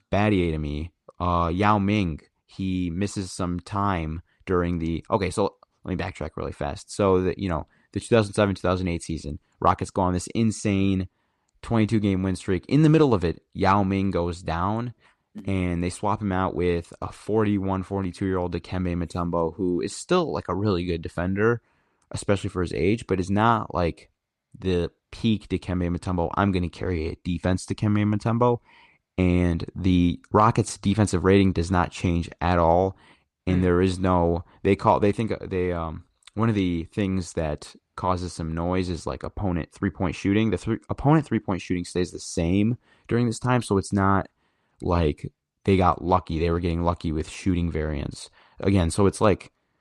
baddie to me. Uh Yao Ming, he misses some time during the Okay, so let me backtrack really fast. So that, you know, the 2007-2008 season, Rockets go on this insane 22 game win streak. In the middle of it, Yao Ming goes down and they swap him out with a 41, 42 year old Dikembe Matumbo, who is still like a really good defender, especially for his age, but is not like the peak Dikembe Matumbo. I'm going to carry a defense Dikembe Matumbo. And the Rockets' defensive rating does not change at all. And there is no, they call, they think they, um, one of the things that causes some noise is like opponent three point shooting. The three, opponent three point shooting stays the same during this time. So it's not like they got lucky. They were getting lucky with shooting variants. Again, so it's like,